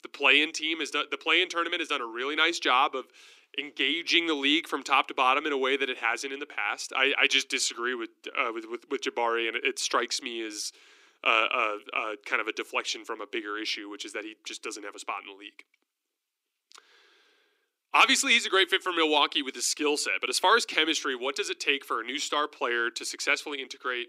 The play in team is the play in tournament has done a really nice job of engaging the league from top to bottom in a way that it hasn't in the past. I, I just disagree with, uh, with, with with Jabari and it strikes me as a, a, a kind of a deflection from a bigger issue, which is that he just doesn't have a spot in the league. Obviously, he's a great fit for Milwaukee with his skill set. But as far as chemistry, what does it take for a new star player to successfully